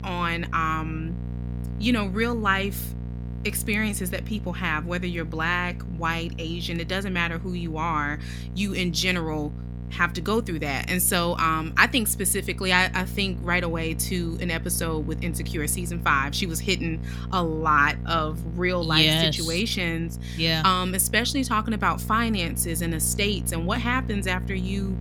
on um you know real life experiences that people have whether you're black white asian it doesn't matter who you are you in general have to go through that and so um i think specifically I, I think right away to an episode with insecure season five she was hitting a lot of real life yes. situations yeah um especially talking about finances and estates and what happens after you